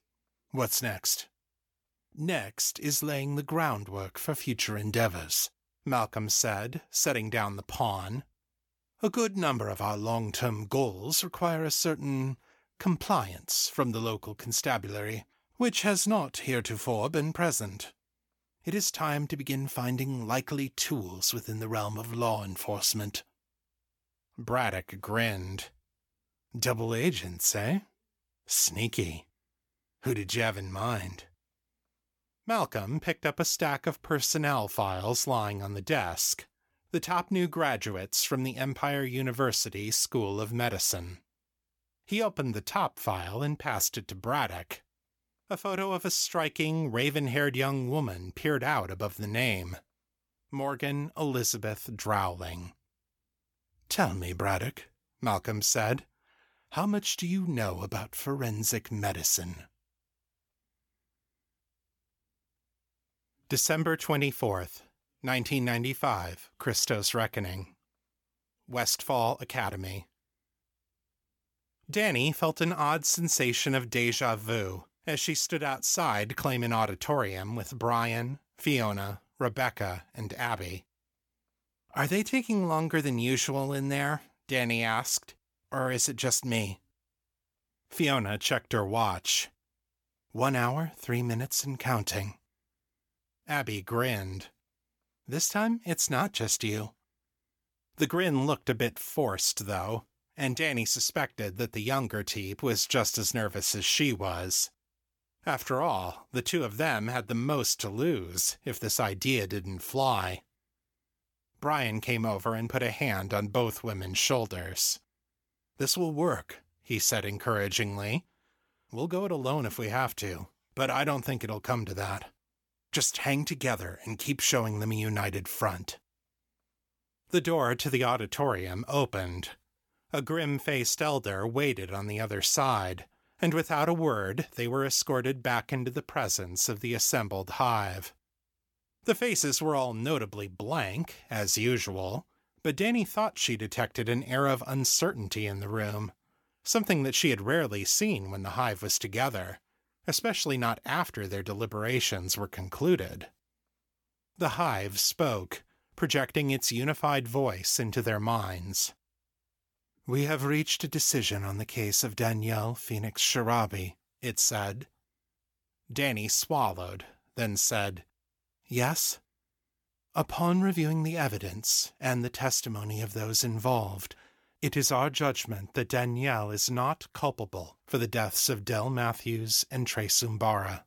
What's next? Next is laying the groundwork for future endeavors. Malcolm said, setting down the pawn. A good number of our long term goals require a certain compliance from the local constabulary, which has not heretofore been present. It is time to begin finding likely tools within the realm of law enforcement. Braddock grinned. Double agents, eh? Sneaky. Who did you have in mind? Malcolm picked up a stack of personnel files lying on the desk, the top new graduates from the Empire University School of Medicine. He opened the top file and passed it to Braddock. A photo of a striking, raven haired young woman peered out above the name Morgan Elizabeth Drowling. Tell me, Braddock, Malcolm said, how much do you know about forensic medicine? December twenty fourth, nineteen ninety five, Christos Reckoning Westfall Academy Danny felt an odd sensation of deja vu as she stood outside to claim an auditorium with Brian, Fiona, Rebecca, and Abby. Are they taking longer than usual in there? Danny asked. Or is it just me? Fiona checked her watch. One hour, three minutes and counting. Abby grinned. This time, it's not just you. The grin looked a bit forced, though, and Danny suspected that the younger teep was just as nervous as she was. After all, the two of them had the most to lose if this idea didn't fly. Brian came over and put a hand on both women's shoulders. This will work, he said encouragingly. We'll go it alone if we have to, but I don't think it'll come to that. Just hang together and keep showing them a united front. The door to the auditorium opened. A grim faced elder waited on the other side, and without a word they were escorted back into the presence of the assembled hive. The faces were all notably blank, as usual, but Danny thought she detected an air of uncertainty in the room, something that she had rarely seen when the hive was together especially not after their deliberations were concluded. the hive spoke, projecting its unified voice into their minds. "we have reached a decision on the case of danielle phoenix shirabi," it said. danny swallowed, then said, "yes?" "upon reviewing the evidence and the testimony of those involved. It is our judgment that Danielle is not culpable for the deaths of Del Matthews and Trace Umbara.